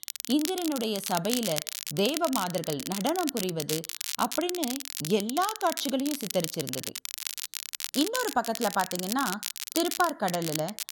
இந்திரனுடைய சபையில தேவ மாதர்கள் நடனம் புரிவது அப்படின்னு எல்லா காட்சிகளையும் சித்தரிச்சிருந்தது இன்னொரு பக்கத்துல பாத்தீங்கன்னா திருப்பார்கடல